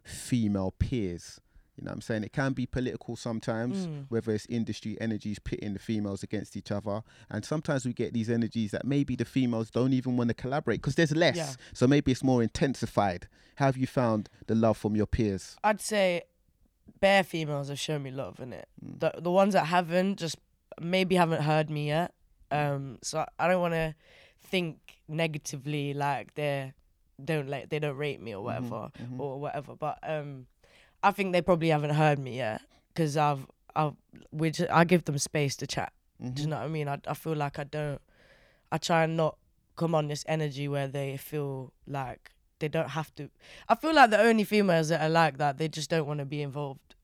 female peers you know what I'm saying? It can be political sometimes, mm. whether it's industry energies pitting the females against each other, and sometimes we get these energies that maybe the females don't even want to collaborate because there's less, yeah. so maybe it's more intensified. How have you found the love from your peers? I'd say, bare females have shown me love in it. Mm. The, the ones that haven't just maybe haven't heard me yet. Um, so I don't want to think negatively, like they don't like they don't rate me or whatever mm-hmm. Mm-hmm. or whatever, but. Um, I think they probably haven't heard me yet because I've, I've just, I give them space to chat. Mm-hmm. Do you know what I mean? I, I feel like I don't. I try and not come on this energy where they feel like they don't have to. I feel like the only females that are like that they just don't want to be involved